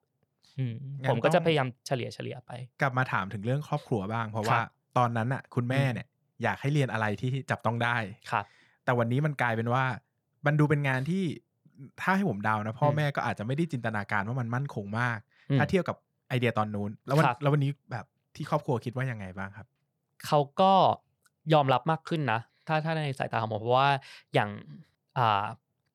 มก็จะพยายามเฉลี่ยเฉลี่ยไปกลับมาถาม,ถามถึงเรื่องครอบครัวบ้างเพราะรรว่าตอนนั้นนะ่ะคุณแม่เนี่ยอยากให้เรียนอะไรที่จับต้องได้คแต่วันนี้มันกลายเป็นว่ามันดูเป็นงานที่ถ้าให้ผมดาวนะพ่อแม่ก็อาจจะไม่ได้จินตนาการว่ามันมั่นคงมากถ้าเทียบกับไอเดียตอนนู้นแล้วลวันนี้แบบที่ครอบครัวคิดว่ายังไงบ้างครับเขาก็ยอมรับมากขึ้นนะถ,ถ้าในใสายตาของผมเพราะว่าอย่าง